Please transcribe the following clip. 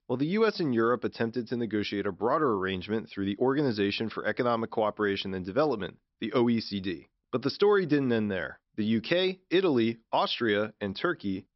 while the US and Europe attempted to negotiate a broader arrangement through the Organization for Economic Cooperation and Development, the OECD. But the story didn't end there. The UK, Italy, Austria, and Turkey